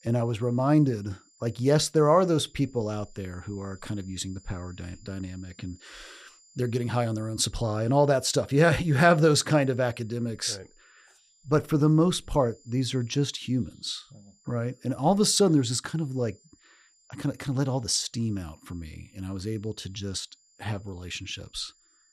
And I was reminded, like, yes, there are those people out there who are kind of using the power di- dynamic, and they're getting high on their own supply and all that stuff. Yeah, you, ha- you have those kind of academics. Right but for the most part these are just humans right and all of a sudden there's this kind of like i kind of, kind of let all the steam out for me and i was able to just have relationships